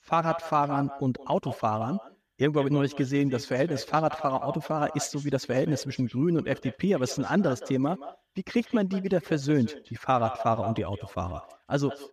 Fahrradfahrern und Autofahrern. Irgendwo habe ich noch nicht gesehen, das Verhältnis Fahrradfahrer-Autofahrer ist so wie das Verhältnis zwischen Grün und FDP, aber es ist ein anderes Thema. Wie kriegt man die wieder versöhnt, die Fahrradfahrer und die Autofahrer? Also